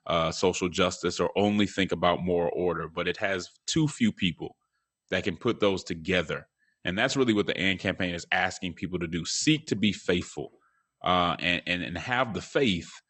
uh, social justice or only think about moral order, but it has too few people that can put those together. And that's really what the AND campaign is asking people to do. Seek to be faithful, uh, and, and, and have the faith